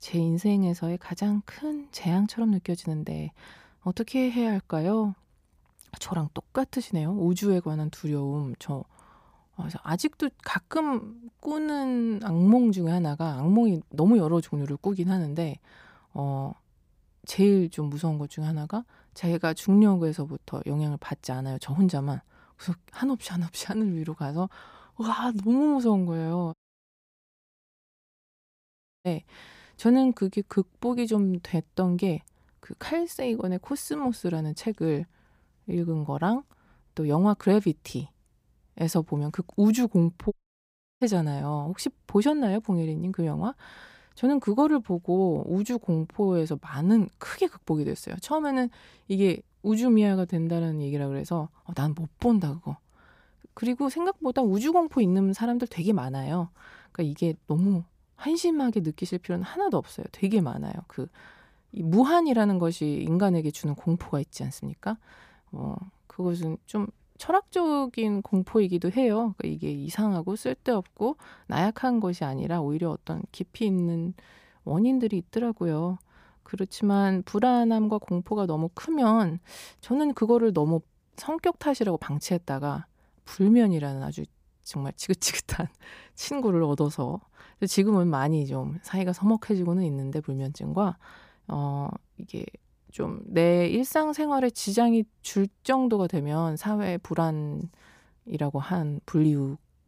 제 인생에서의 가장 큰 재앙처럼 느껴지는데 어떻게 해야 할까요 저랑 똑같으시네요 우주에 관한 두려움 저 아직도 가끔 꾸는 악몽 중에 하나가 악몽이 너무 여러 종류를 꾸긴 하는데 어~ 제일 좀 무서운 것 중에 하나가 제가 중력에서부터 영향을 받지 않아요. 저 혼자만. 그래서 한없이, 한없이 하늘 위로 가서. 와, 너무 무서운 거예요. 그랬었는데, 저는 그게 극복이 좀 됐던 게그 칼세이건의 코스모스라는 책을 읽은 거랑 또 영화 그래비티에서 보면 그 우주 공포 자체잖아요. 혹시 보셨나요? 봉예린님그 영화? 저는 그거를 보고 우주 공포에서 많은, 크게 극복이 됐어요. 처음에는 이게 우주 미아가 된다는 라 얘기라고 래서난못 어, 본다, 그거. 그리고 생각보다 우주 공포 있는 사람들 되게 많아요. 그러니까 이게 너무 한심하게 느끼실 필요는 하나도 없어요. 되게 많아요. 그, 이 무한이라는 것이 인간에게 주는 공포가 있지 않습니까? 뭐, 어, 그것은 좀, 철학적인 공포이기도 해요. 이게 이상하고 쓸데없고 나약한 것이 아니라 오히려 어떤 깊이 있는 원인들이 있더라고요. 그렇지만 불안함과 공포가 너무 크면 저는 그거를 너무 성격 탓이라고 방치했다가 불면이라는 아주 정말 지긋지긋한 친구를 얻어서 지금은 많이 좀 사이가 서먹해지고는 있는데 불면증과, 어, 이게 좀, 내 일상생활에 지장이 줄 정도가 되면, 사회 불안이라고 한 분류,